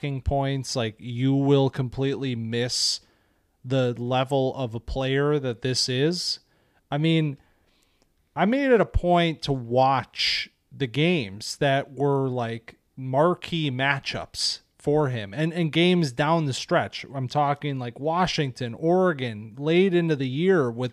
points, like you will completely miss the level of a player that this is. I mean, I made it a point to watch the games that were like marquee matchups for him and and games down the stretch. I'm talking like Washington, Oregon, late into the year